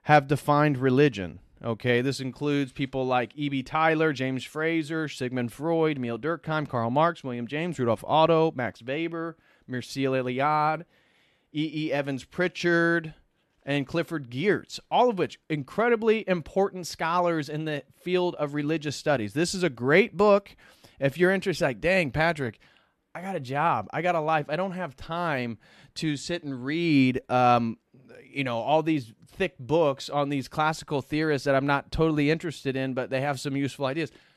have defined religion. Okay? This includes people like EB Tyler, James Fraser, Sigmund Freud, Emile Durkheim, Karl Marx, William James, Rudolf Otto, Max Weber, Mircea Eliade, EE Evans-Pritchard, and clifford geertz all of which incredibly important scholars in the field of religious studies this is a great book if you're interested like dang patrick i got a job i got a life i don't have time to sit and read um, you know all these thick books on these classical theorists that i'm not totally interested in but they have some useful ideas